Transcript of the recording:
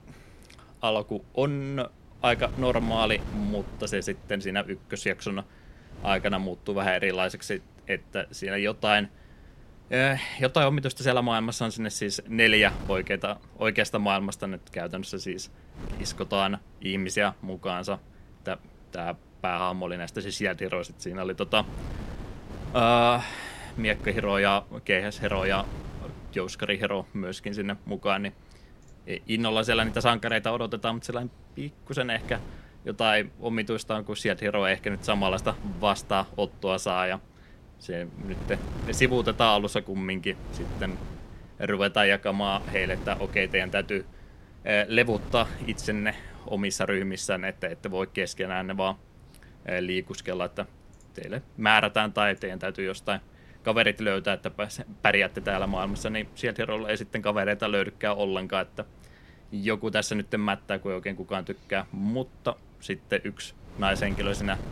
alku on aika normaali, mutta se sitten siinä ykkösjakson aikana muuttuu vähän erilaiseksi, että siinä jotain, jotain omitusta siellä maailmassa on sinne siis neljä oikeita, oikeasta maailmasta nyt käytännössä siis iskotaan ihmisiä mukaansa, että tämä päähahmo oli näistä siis siinä oli tota, äh, uh, jouskarihero myöskin sinne mukaan, niin innolla siellä niitä sankareita odotetaan, mutta siellä on pikkusen ehkä jotain omituista on, kun sieltä hero ehkä nyt samanlaista vastaanottoa saa, ja se nyt sivuutetaan alussa kumminkin, sitten ruvetaan jakamaan heille, että okei, teidän täytyy levuttaa itsenne omissa ryhmissä, että ette voi keskenään ne vaan liikuskella, että teille määrätään tai teidän täytyy jostain kaverit löytää, että pärjäätte täällä maailmassa, niin sieltä rolla ei sitten kavereita löydykään ollenkaan, että joku tässä nyt en mättää, kun ei oikein kukaan tykkää, mutta sitten yksi naisenkilö sinä